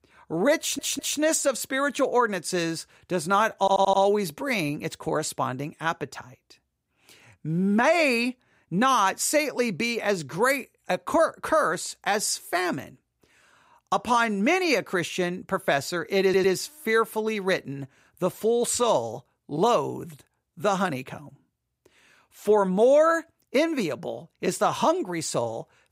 Richness of spiritual ordinances does not always bring its corresponding appetite. May not saintly be as great a cur- curse as famine? Upon many a Christian professor, it is fearfully written the full soul loathed the honeycomb. For more enviable is the hungry soul.